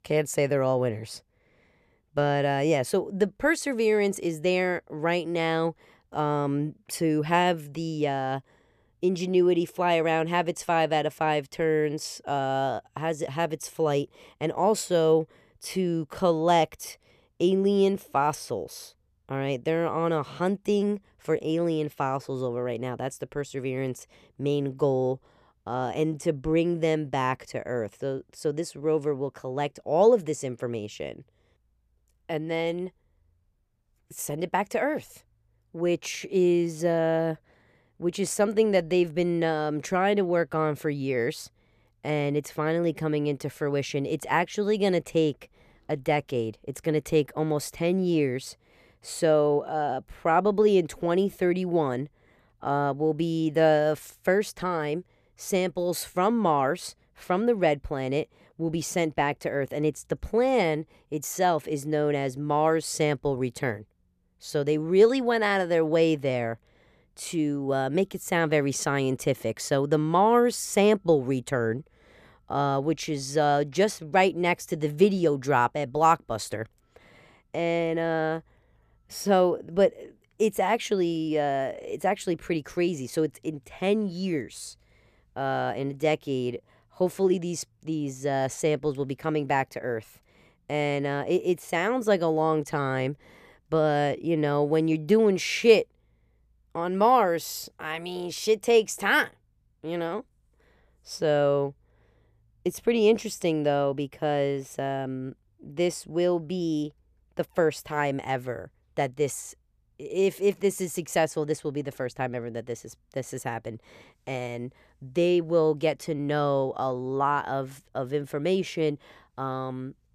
can't say they're all winners but uh, yeah so the perseverance is there right now um to have the uh Ingenuity fly around, have its five out of five turns, uh, has it have its flight, and also to collect alien fossils. All right, they're on a hunting for alien fossils over right now. That's the Perseverance main goal, uh, and to bring them back to Earth. So, so this rover will collect all of this information, and then send it back to Earth, which is. Uh, which is something that they've been um, trying to work on for years, and it's finally coming into fruition. It's actually gonna take a decade, it's gonna take almost 10 years. So, uh, probably in 2031, uh, will be the first time samples from Mars, from the red planet, will be sent back to Earth. And it's the plan itself is known as Mars sample return. So, they really went out of their way there to uh, make it sound very scientific so the mars sample return uh, which is uh, just right next to the video drop at blockbuster and uh, so but it's actually uh, it's actually pretty crazy so it's in 10 years uh, in a decade hopefully these these uh, samples will be coming back to earth and uh, it, it sounds like a long time but you know when you're doing shit on Mars. I mean, shit takes time, you know? So it's pretty interesting though because um, this will be the first time ever that this if if this is successful, this will be the first time ever that this is this has happened and they will get to know a lot of of information um